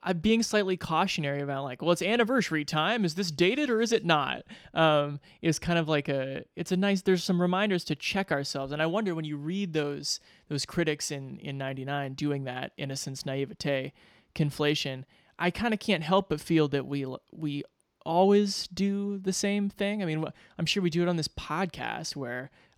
I'm being slightly cautionary about like, well, it's anniversary time. Is this dated or is it not? Um, it's kind of like a, it's a nice, there's some reminders to check ourselves. And I wonder when you read those, those critics in, in 99 doing that innocence, naivete, conflation, I kind of can't help but feel that we, we are. Always do the same thing? I mean, I'm sure we do it on this podcast where